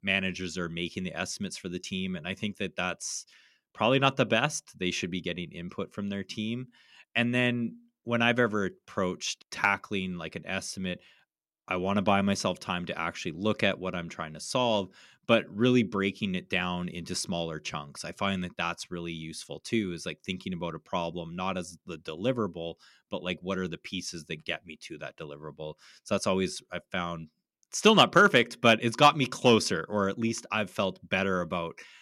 managers are making the estimates for the team. And I think that that's probably not the best. They should be getting input from their team. And then when I've ever approached tackling like an estimate, I want to buy myself time to actually look at what I'm trying to solve, but really breaking it down into smaller chunks. I find that that's really useful too, is like thinking about a problem, not as the deliverable, but like what are the pieces that get me to that deliverable. So that's always, I found, still not perfect, but it's got me closer, or at least I've felt better about